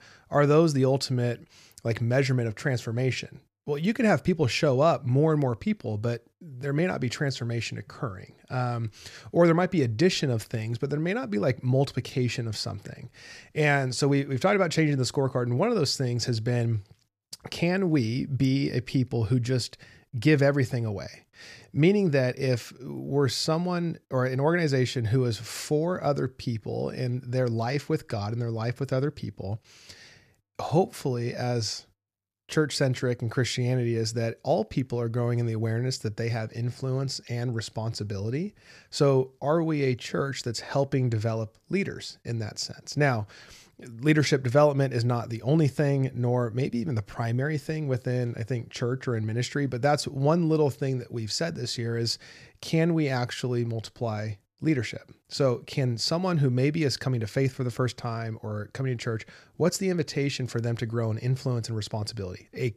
are those the ultimate like measurement of transformation well you can have people show up more and more people but there may not be transformation occurring um, or there might be addition of things but there may not be like multiplication of something and so we, we've talked about changing the scorecard and one of those things has been can we be a people who just give everything away meaning that if we're someone or an organization who is for other people in their life with god and their life with other people hopefully as church-centric and christianity is that all people are growing in the awareness that they have influence and responsibility so are we a church that's helping develop leaders in that sense now leadership development is not the only thing nor maybe even the primary thing within i think church or in ministry but that's one little thing that we've said this year is can we actually multiply leadership so can someone who maybe is coming to faith for the first time or coming to church what's the invitation for them to grow in influence and responsibility a